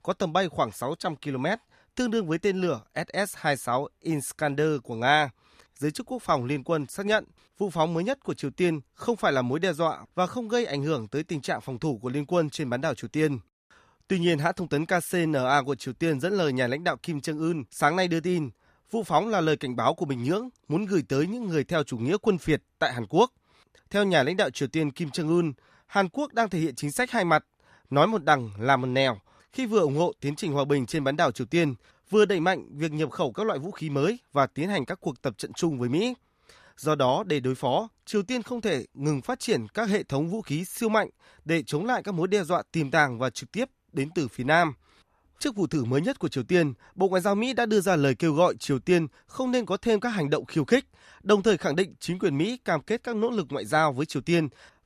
có tầm bay khoảng 600 km, tương đương với tên lửa SS-26 Iskander của Nga. Giới chức quốc phòng liên quân xác nhận vụ phóng mới nhất của Triều Tiên không phải là mối đe dọa và không gây ảnh hưởng tới tình trạng phòng thủ của liên quân trên bán đảo Triều Tiên. Tuy nhiên, hãng thông tấn KCNA của Triều Tiên dẫn lời nhà lãnh đạo Kim jong Un sáng nay đưa tin vụ phóng là lời cảnh báo của Bình Nhưỡng muốn gửi tới những người theo chủ nghĩa quân phiệt tại Hàn Quốc. Theo nhà lãnh đạo Triều Tiên Kim Jong Un, Hàn Quốc đang thể hiện chính sách hai mặt, nói một đằng làm một nẻo, khi vừa ủng hộ tiến trình hòa bình trên bán đảo Triều Tiên, vừa đẩy mạnh việc nhập khẩu các loại vũ khí mới và tiến hành các cuộc tập trận chung với Mỹ. Do đó, để đối phó, Triều Tiên không thể ngừng phát triển các hệ thống vũ khí siêu mạnh để chống lại các mối đe dọa tiềm tàng và trực tiếp đến từ phía Nam. Trước vụ thử mới nhất của Triều Tiên, Bộ Ngoại giao Mỹ đã đưa ra lời kêu gọi Triều Tiên không nên có thêm các hành động khiêu khích, đồng thời khẳng định chính quyền Mỹ cam kết các nỗ lực ngoại giao với Triều Tiên